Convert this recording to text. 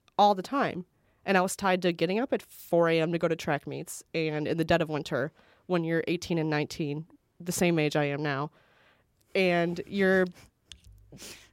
all the time and i was tied to getting up at 4 a.m. to go to track meets and in the dead of winter when you're 18 and 19 the same age i am now and you're